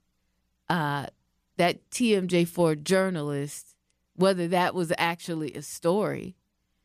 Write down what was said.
that TMJ Ford journalist, whether that was actually a story,